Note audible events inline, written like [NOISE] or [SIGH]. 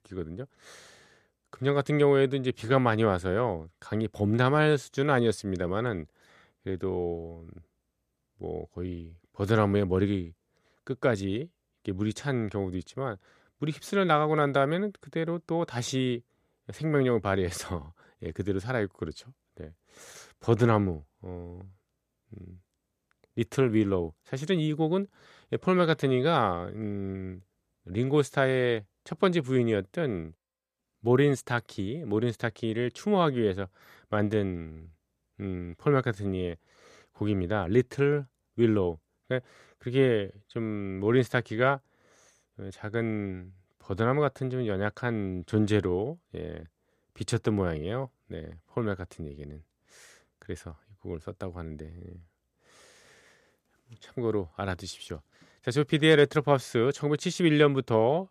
금년 같은 경우에도 이제 비가 많이 와서요 강이 범람할 수준은 아니었습니다만은 그래도 뭐 거의 버드나무의 머리 끝까지 이렇게 물이 찬 경우도 있지만 물이 휩쓸어 나가고 난다음에 그대로 또 다시 생명력을 발휘해서 [LAUGHS] 예, 그대로 살아있고 그렇죠 네. 버드나무 리틀 어, 윌로우 음, 사실은 이 곡은 예, 폴 마카트니가 음, 링고스타의 첫 번째 부인이었던 모린 스타키 모린 스타키를 추모하기 위해서 만든 음, 폴 마카트니의 곡입니다 리틀 윌로우 네, 그게 좀 모리스타키가 작은 버드나무 같은 좀 연약한 존재로 예, 비쳤던 모양이에요. 네, 폴맥 같은 얘기는 그래서 이 곡을 썼다고 하는데 예. 참고로 알아두십시오. 자소피디의 레트로팝스 1971년부터